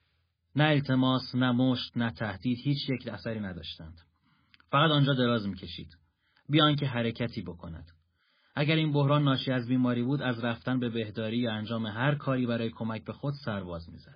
نه التماس، نه مشت، نه تهدید هیچ یک اثری نداشتند. فقط آنجا دراز می کشید. بیان که حرکتی بکند. اگر این بحران ناشی از بیماری بود از رفتن به بهداری یا انجام هر کاری برای کمک به خود سر باز می